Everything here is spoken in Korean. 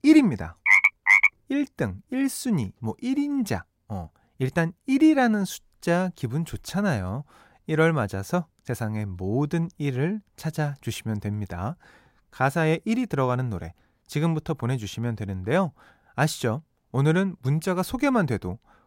1입니다 1등 1순위 뭐1인자어 일단 1이라는 숫자 기분 좋잖아요 1월 맞아서 세상의 모든 일을 찾아 주시면 됩니다 가사에 1이 들어가는 노래 지금부터 보내주시면 되는데요 아시죠 오늘은 문자가 소개만 돼도